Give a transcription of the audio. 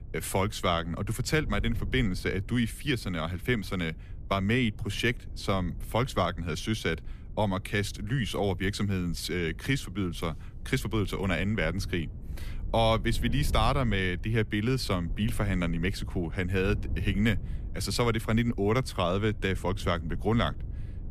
øh, Volkswagen. Og du fortalte mig den forbindelse, at du i 80'erne og 90'erne var med i et projekt, som Volkswagen havde søsat om at kaste lys over virksomhedens øh, krigsforbydelser, krigsforbrydelser under 2. verdenskrig. Og hvis vi lige starter med det her billede, som bilforhandleren i Mexico han havde hængende, altså så var det fra 1938, da Volkswagen blev grundlagt.